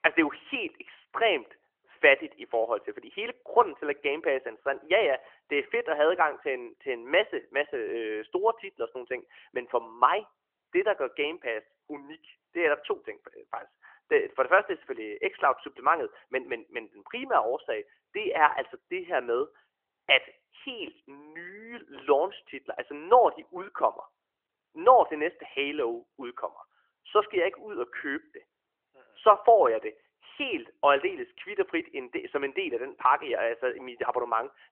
Altså, det er jo helt ekstremt fattigt i forhold til. Fordi hele grunden til, at Game Pass er sådan, ja, ja, det er fedt at have adgang til en, til en masse, masse øh, store titler og sådan nogle ting, men for mig, det der gør Game Pass unik, det er der to ting faktisk. Det, for det første er selvfølgelig ikke slået supplementet, men, men, men den primære årsag, det er altså det her med, at helt nye launch titler, altså når de udkommer, når det næste Halo udkommer, så skal jeg ikke ud og købe det. Mm-hmm. Så får jeg det. Helt og aldeles kvitterfrit en del, Som en del af den pakke jeg, Altså mit abonnement